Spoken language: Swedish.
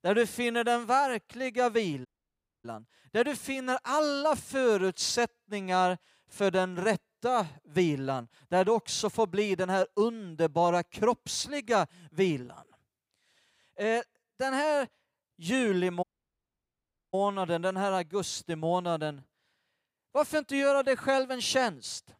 Där du finner den verkliga vilan. Där du finner alla förutsättningar för den rätta vilan. Där du också får bli den här underbara kroppsliga vilan. Den här månaden, den här månaden. varför inte göra dig själv en tjänst?